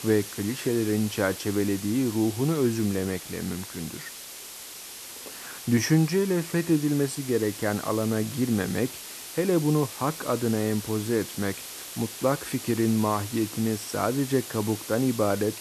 ve klişelerin çerçevelediği ruhunu özümlemekle mümkündür. Düşünceyle fethedilmesi gereken alana girmemek, hele bunu hak adına empoze etmek, mutlak fikirin mahiyetini sadece kabuktan ibaret